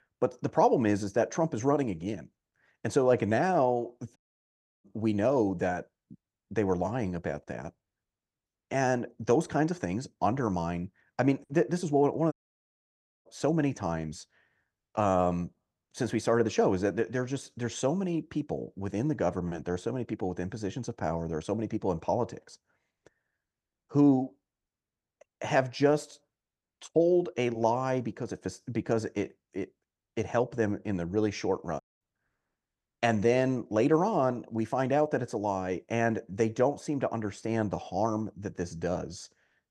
but the problem is is that trump is running again and so like now that we know that they were lying about that and those kinds of things undermine i mean th- this is one of the about so many times um, since we started the show, is that there are just there's so many people within the government, there are so many people within positions of power, there are so many people in politics who have just told a lie because it because it, it it helped them in the really short run, and then later on we find out that it's a lie, and they don't seem to understand the harm that this does